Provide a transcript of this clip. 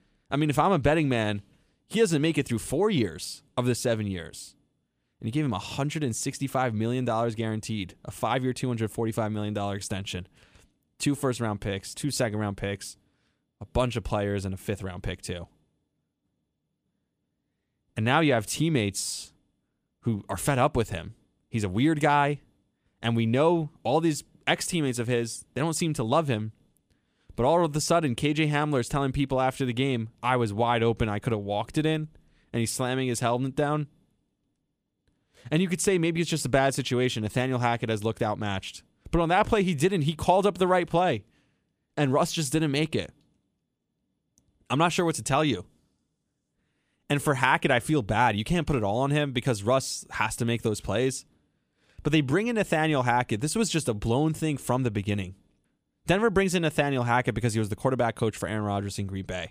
i mean, if i'm a betting man, he doesn't make it through four years of the seven years. and he gave him $165 million guaranteed, a five-year $245 million extension, two first-round picks, two second-round picks. A bunch of players and a fifth round pick, too. And now you have teammates who are fed up with him. He's a weird guy. And we know all these ex teammates of his, they don't seem to love him. But all of a sudden, KJ Hamler is telling people after the game, I was wide open. I could have walked it in. And he's slamming his helmet down. And you could say maybe it's just a bad situation. Nathaniel Hackett has looked outmatched. But on that play, he didn't. He called up the right play. And Russ just didn't make it. I'm not sure what to tell you. And for Hackett, I feel bad. You can't put it all on him because Russ has to make those plays. But they bring in Nathaniel Hackett. This was just a blown thing from the beginning. Denver brings in Nathaniel Hackett because he was the quarterback coach for Aaron Rodgers in Green Bay.